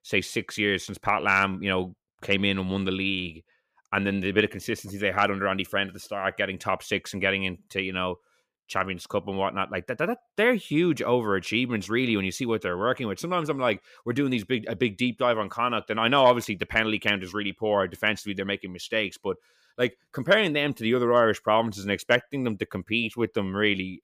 say, six years since Pat Lamb, you know, came in and won the league. And then the bit of consistency they had under Andy Friend at the start, getting top six and getting into, you know, champions cup and whatnot like that, that they're huge overachievements really when you see what they're working with sometimes i'm like we're doing these big a big deep dive on connacht and i know obviously the penalty count is really poor defensively they're making mistakes but like comparing them to the other irish provinces and expecting them to compete with them really